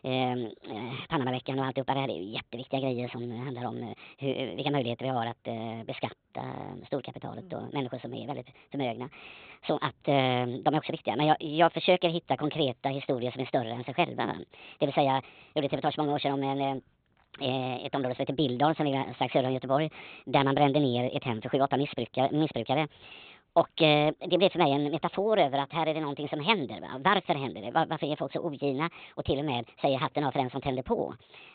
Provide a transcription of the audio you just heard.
eh, panama läckan och alltihopa det här är jätteviktiga grejer som handlar om hur, vilka möjligheter vi har att beskatta storkapitalet och människor som är väldigt förmögna. Så att de är också viktiga. Men jag, jag försöker hitta konkreta historier som är större än sig själva. Det vill säga, jag gjorde ett reportage för många år sedan om en, ett område som heter bilder som ligger strax söder om Göteborg, där man brände ner ett hem för sju, åtta missbrukare. missbrukare. Och eh, Det blev för mig en metafor över att här är det någonting som händer. Va? Varför händer det? Var, varför är folk så ogina? Och till och med säger hatten av för den som tänder på.